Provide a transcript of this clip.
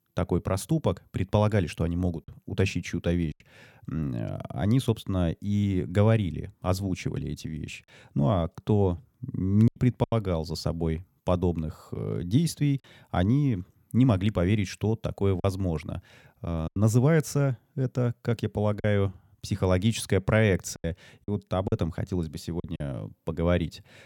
такой проступок, предполагали, что они могут утащить чью-то вещь, они, собственно, и говорили, озвучивали эти вещи. Ну а кто не предполагал за собой подобных действий, они не могли поверить, что такое возможно. Называется это, как я полагаю, психологическая проекция. И вот об этом хотелось бы сегодня поговорить.